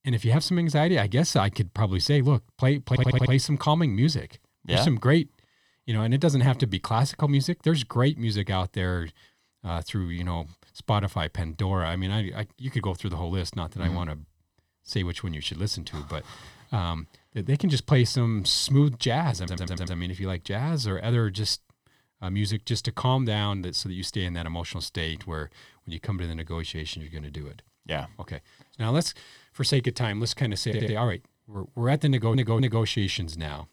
and if you have some anxiety, I guess I could probably say, look, play, play some calming music. There's yeah. some great, you know, and it doesn't have to be classical music. There's great music out there uh, through, you know. Spotify, Pandora. I mean, I, I you could go through the whole list. Not that mm-hmm. I want to say which one you should listen to, but um, they, they can just play some smooth jazz. I mean, if you like jazz or other just uh, music, just to calm down, that so that you stay in that emotional state where when you come to the negotiation, you're going to do it. Yeah. Okay. Now let's, for sake of time, let's kind of say, all right, we're we're at the negotiations now.